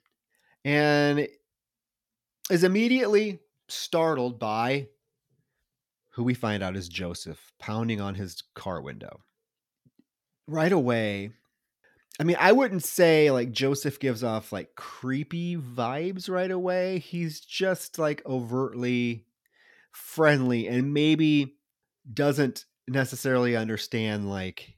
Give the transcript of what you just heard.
and is immediately startled by who we find out is Joseph pounding on his car window. Right away, I mean, I wouldn't say like Joseph gives off like creepy vibes right away. He's just like overtly friendly and maybe doesn't necessarily understand like